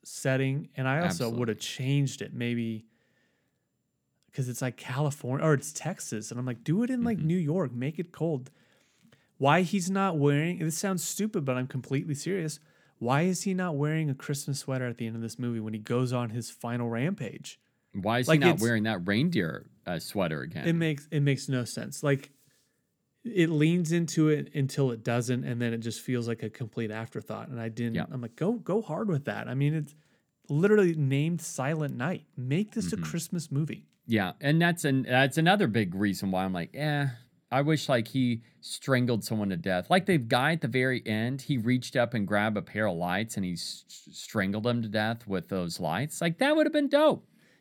setting, and I also Absolutely. would have changed it, maybe, because it's like California or it's Texas, and I'm like, do it in mm-hmm. like New York, make it cold. Why he's not wearing? And this sounds stupid, but I'm completely serious. Why is he not wearing a Christmas sweater at the end of this movie when he goes on his final rampage? Why is like, he not wearing that reindeer uh, sweater again? It makes it makes no sense. Like it leans into it until it doesn't and then it just feels like a complete afterthought and i didn't yeah. i'm like go go hard with that i mean it's literally named silent night make this mm-hmm. a christmas movie yeah and that's an that's another big reason why i'm like yeah i wish like he strangled someone to death like the guy at the very end he reached up and grabbed a pair of lights and he sh- strangled them to death with those lights like that would have been dope